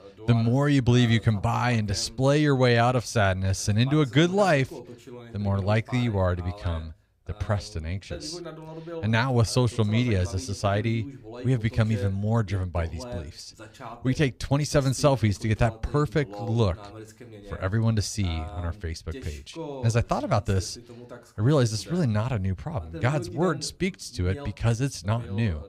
The more you believe you can buy and display your way out of sadness and into a good life, the more likely you are to become depressed and anxious. And now, with social media as a society, we have become even more driven by these beliefs. We take twenty seven selfies to get that perfect look for everyone to see on our Facebook page. As I thought about this, I realized it's really not a new problem. God's word speaks to it because it's not new.